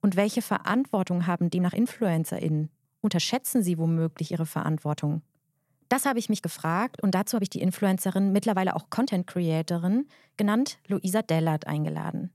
Und welche Verantwortung haben demnach InfluencerInnen? Unterschätzen sie womöglich ihre Verantwortung? Das habe ich mich gefragt und dazu habe ich die Influencerin, mittlerweile auch Content Creatorin, genannt Luisa Dellert eingeladen.